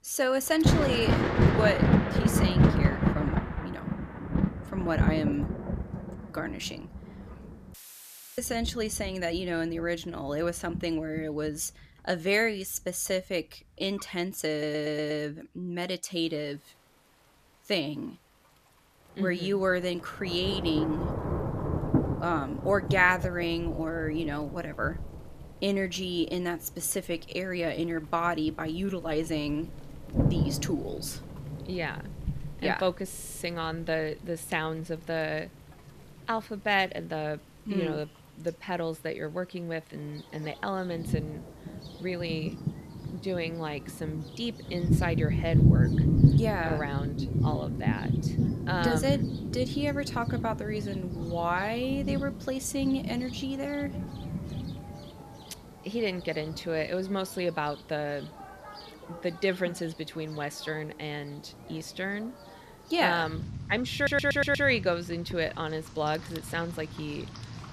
so essentially what he's saying here from you know from what i am garnishing essentially saying that you know in the original it was something where it was a very specific intensive meditative thing mm-hmm. where you were then creating um or gathering or you know whatever energy in that specific area in your body by utilizing these tools yeah and yeah. focusing on the the sounds of the alphabet and the mm. you know the, the pedals that you're working with and and the elements and really doing like some deep inside your head work yeah around all of that um, does it did he ever talk about the reason why they were placing energy there he didn't get into it it was mostly about the the differences between western and eastern yeah um i'm sure he goes into it on his blog because it sounds like he